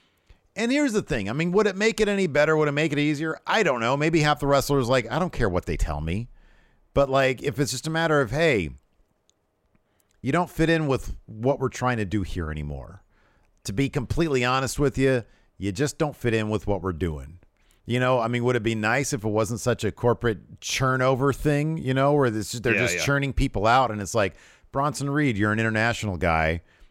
and here's the thing I mean, would it make it any better? Would it make it easier? I don't know. Maybe half the wrestlers, like, I don't care what they tell me. But, like, if it's just a matter of, hey, you don't fit in with what we're trying to do here anymore. To be completely honest with you, you just don't fit in with what we're doing. You know, I mean, would it be nice if it wasn't such a corporate over thing, you know, where just, they're yeah, just yeah. churning people out? And it's like, Bronson Reed, you're an international guy.